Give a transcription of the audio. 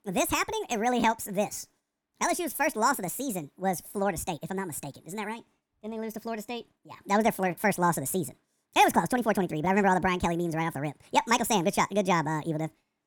this happening, it really helps this lsu's first loss of the season was florida state if i'm not mistaken isn't that right didn't they lose to florida state yeah that was their first loss of the season and it was close 24-23 but i remember all the brian kelly memes right off the rip yep michael sam good shot good job uh evil Death.